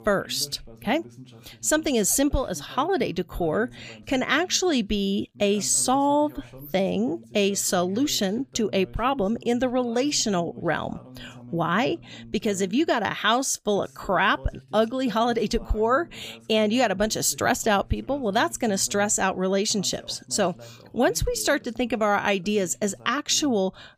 first. Okay, something as simple as holiday decor can actually be a solve thing a solution to a problem in the relational realm why because if you got a house full of crap and ugly holiday decor and you got a bunch of stressed out people well that's going to stress out relationships so once we start to think of our ideas as actual